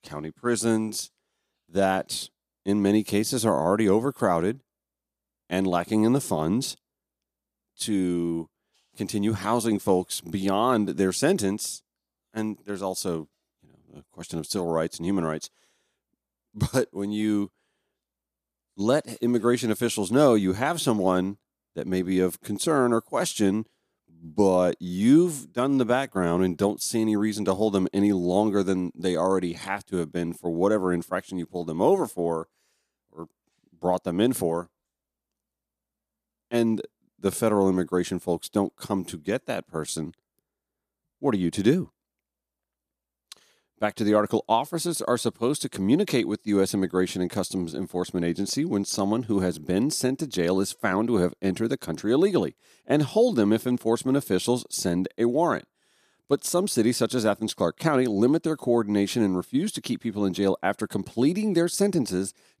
county prisons that, in many cases, are already overcrowded and lacking in the funds to continue housing folks beyond their sentence. And there's also you know, a question of civil rights and human rights. But when you let immigration officials know you have someone that may be of concern or question. But you've done the background and don't see any reason to hold them any longer than they already have to have been for whatever infraction you pulled them over for or brought them in for. And the federal immigration folks don't come to get that person. What are you to do? Back to the article, offices are supposed to communicate with the U.S. Immigration and Customs Enforcement Agency when someone who has been sent to jail is found to have entered the country illegally and hold them if enforcement officials send a warrant. But some cities, such as Athens Clark County, limit their coordination and refuse to keep people in jail after completing their sentences